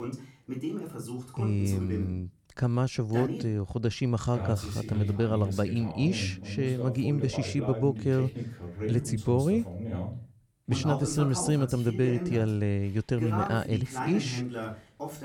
אה, כמה שבועות אה, או חודשים אחר כך אתה מדבר על 40 איש שמגיעים בשישי בבוקר לציפורי. בשנת 2020 אתה מדבר איתי על יותר מ-100 אלף איש.